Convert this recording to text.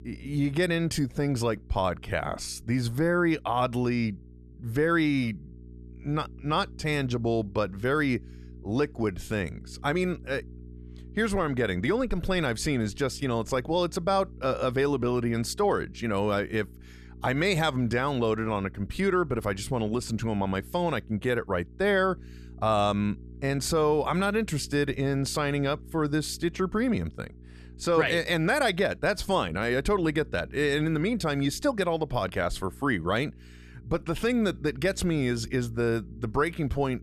you get into things like podcasts. These very oddly, very not not tangible, but very liquid things. I mean. Uh, Here's where I'm getting. The only complaint I've seen is just, you know, it's like, well, it's about uh, availability and storage. You know, I, if I may have them downloaded on a computer, but if I just want to listen to them on my phone, I can get it right there. Um, and so I'm not interested in signing up for this Stitcher premium thing. So, right. and, and that I get. That's fine. I, I totally get that. And in the meantime, you still get all the podcasts for free, right? But the thing that that gets me is is the the breaking point